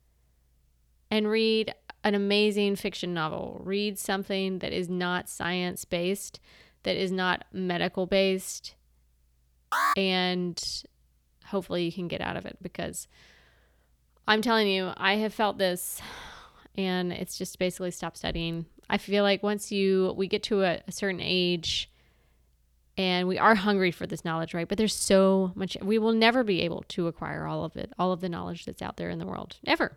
and read an amazing fiction novel read something that is not science based that is not medical based and hopefully you can get out of it because i'm telling you i have felt this and it's just basically stop studying i feel like once you we get to a, a certain age and we are hungry for this knowledge, right? But there's so much we will never be able to acquire all of it, all of the knowledge that's out there in the world. Ever.